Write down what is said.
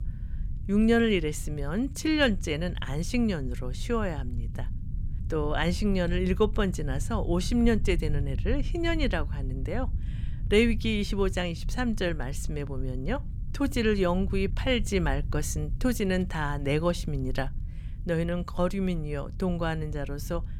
6년을 일했으면 7년째는 안식년으로 쉬어야 합니다. 또 안식년을 7번 지나서 50년째 되는 해를 희년이라고 하는데요. 레위기 25장 23절 말씀해 보면요. 토지를 영구히 팔지 말것은 토지는 다내것이니이라 너희는 거류민이요 동거하는 자로서